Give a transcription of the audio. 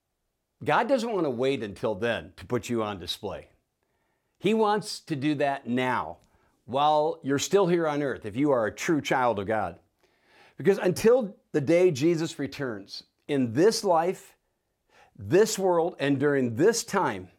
God doesn't want to wait until then to put you on display. He wants to do that now while you're still here on earth if you are a true child of God. Because until the day Jesus returns, in this life, this world, and during this time,